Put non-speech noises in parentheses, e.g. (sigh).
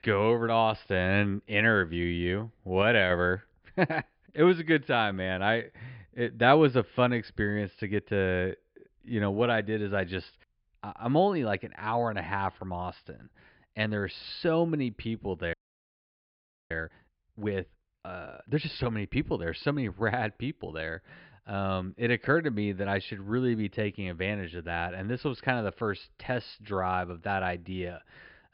go over to Austin and interview you. Whatever. (laughs) it was a good time, man. I it, that was a fun experience to get to, you know, what I did is I just I'm only like an hour and a half from Austin, and there's so many people there with uh there's just so many people there. So many rad people there. Um, it occurred to me that I should really be taking advantage of that. And this was kind of the first test drive of that idea